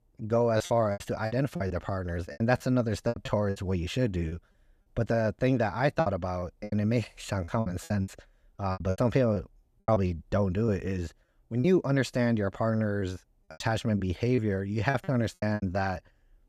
go as far as to identify their partners, and that's another step towards what you should do. But the thing that I thought about, and it may sound common sense, uh, but some people probably don't do it, is when you understand your partners. Attachment behavior, you have to understand that